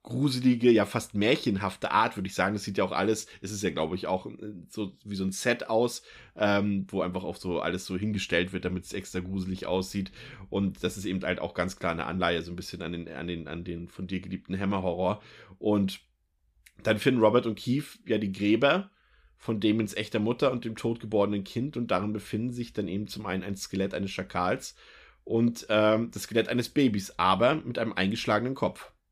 gruselige, ja fast märchenhafte Art, würde ich sagen. Das sieht ja auch alles, es ist ja, glaube ich, auch so wie so ein Set aus, ähm, wo einfach auch so alles so hingestellt wird, damit es extra gruselig aussieht. Und das ist eben halt auch ganz klar eine Anleihe, so ein bisschen an den, an den, an den von dir geliebten Hammerhorror und dann finden Robert und Keith ja die Gräber von dem ins echte Mutter und dem totgeborenen Kind und darin befinden sich dann eben zum einen ein Skelett eines Schakals und äh, das Skelett eines Babys, aber mit einem eingeschlagenen Kopf.